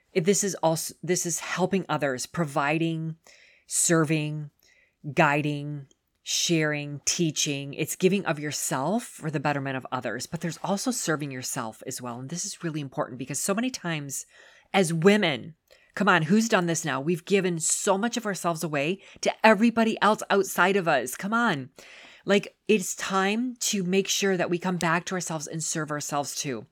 this is also this is helping others providing serving guiding sharing teaching it's giving of yourself for the betterment of others but there's also serving yourself as well and this is really important because so many times as women come on who's done this now we've given so much of ourselves away to everybody else outside of us come on like it's time to make sure that we come back to ourselves and serve ourselves too